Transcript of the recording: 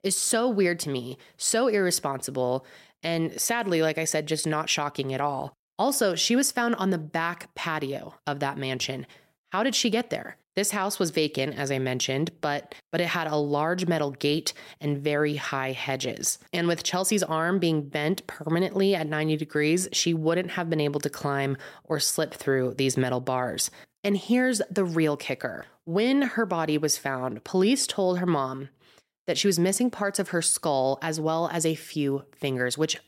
is so weird to me, so irresponsible. And sadly, like I said, just not shocking at all. Also, she was found on the back patio of that mansion. How did she get there? This house was vacant, as I mentioned, but, but it had a large metal gate and very high hedges. And with Chelsea's arm being bent permanently at 90 degrees, she wouldn't have been able to climb or slip through these metal bars. And here's the real kicker when her body was found, police told her mom. That she was missing parts of her skull as well as a few fingers, which